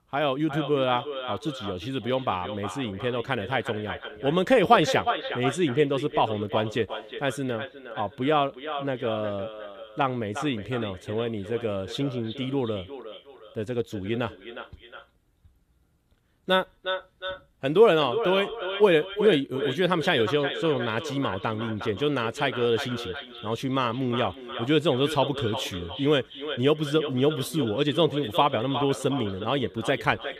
还有 YouTuber 啦，哦，自己哦，其实不用把每支影片都看得太重要。我们可以幻想每一支影片都是爆红的关键，但是呢，哦，不要那个让每支影片哦成为你这个心情低落的的这个主因呐、啊。那很多人哦都会。为了，因为我觉得他们现在有些这种拿鸡毛当令箭，就拿蔡哥的心情，然后去骂木曜，我觉得这种就超不可取的。因为你又不是你又不是我，而且这种听我发表那么多声明的，然后也不再看